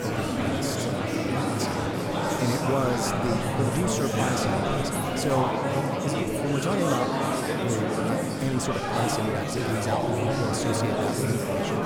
over the past uh, couple of weeks here. And it was the producer price index. So when we're talking about the uh, any sort of price index that comes out people will associate that with inflation